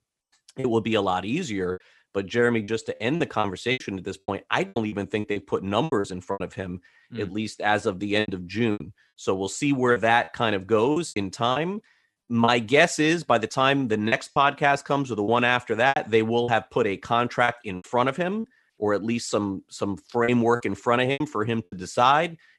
it will be a lot easier. But, Jeremy, just to end the conversation at this point, I don't even think they've put numbers in front of him, mm. at least as of the end of June. So we'll see where that kind of goes in time. My guess is by the time the next podcast comes or the one after that, they will have put a contract in front of him or at least some some framework in front of him for him to decide.